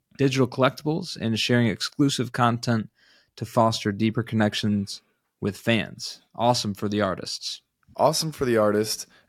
digital collectibles and sharing exclusive content to foster deeper connections with fans. Awesome for the artists. Awesome for the artist,